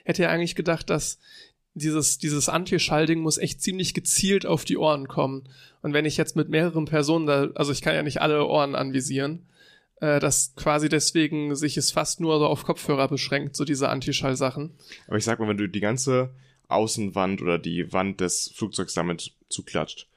hätte ja eigentlich gedacht, dass dieses, dieses Antischallding muss echt ziemlich gezielt auf die Ohren kommen. Und wenn ich jetzt mit mehreren Personen da, also ich kann ja nicht alle Ohren anvisieren, äh, dass quasi deswegen sich es fast nur so auf Kopfhörer beschränkt, so diese Antischallsachen. Aber ich sag mal, wenn du die ganze Außenwand oder die Wand des Flugzeugs damit zuklatscht